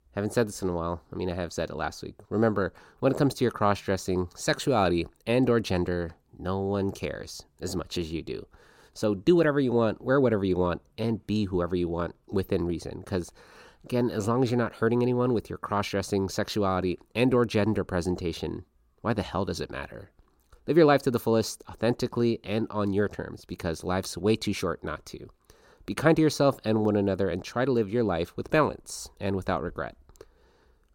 I haven't said this in a while, I mean I have said it last week. Remember, when it comes to your cross dressing, sexuality and or gender, no one cares as much as you do. So do whatever you want, wear whatever you want, and be whoever you want within reason. Cause again, as long as you're not hurting anyone with your cross dressing, sexuality and or gender presentation, why the hell does it matter? Live your life to the fullest, authentically and on your terms, because life's way too short not to. Be kind to yourself and one another and try to live your life with balance and without regret.